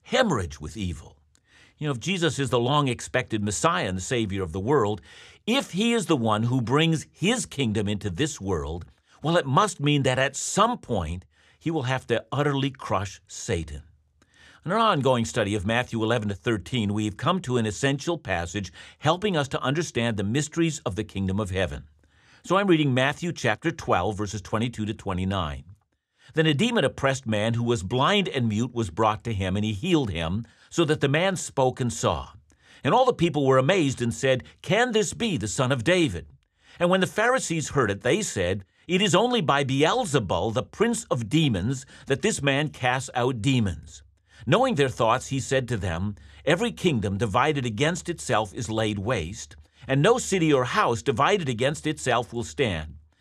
hemorrhage with evil. You know, if Jesus is the long expected Messiah and the Savior of the world, if he is the one who brings his kingdom into this world, well, it must mean that at some point, he will have to utterly crush Satan. In our ongoing study of Matthew 11 to 13, we've come to an essential passage helping us to understand the mysteries of the kingdom of heaven. So, I'm reading Matthew chapter 12, verses 22 to 29. Then a demon-oppressed man who was blind and mute was brought to him, and he healed him, so that the man spoke and saw. And all the people were amazed and said, "'Can this be the son of David?' And when the Pharisees heard it, they said, It is only by Beelzebul, the prince of demons, that this man casts out demons. Knowing their thoughts, he said to them, Every kingdom divided against itself is laid waste, and no city or house divided against itself will stand.